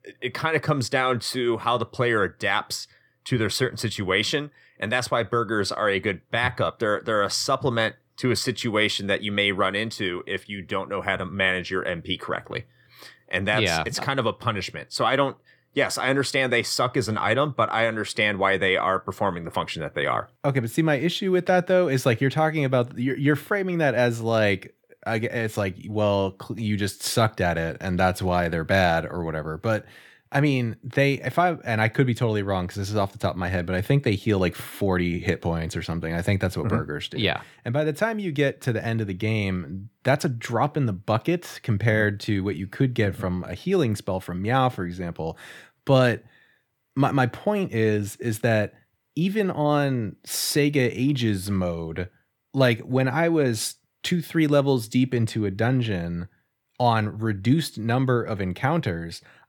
it, it kind of comes down to how the player adapts to their certain situation and that's why burgers are a good backup they're they're a supplement to a situation that you may run into if you don't know how to manage your mp correctly and that's yeah. it's kind of a punishment so i don't Yes, I understand they suck as an item, but I understand why they are performing the function that they are. Okay, but see, my issue with that though is like you're talking about, you're, you're framing that as like, I it's like, well, you just sucked at it and that's why they're bad or whatever. But, I mean, they, if I, and I could be totally wrong because this is off the top of my head, but I think they heal like 40 hit points or something. I think that's what burgers mm-hmm. do. Yeah. And by the time you get to the end of the game, that's a drop in the bucket compared to what you could get mm-hmm. from a healing spell from Meow, for example. But my, my point is, is that even on Sega Ages mode, like when I was two, three levels deep into a dungeon on reduced number of encounters,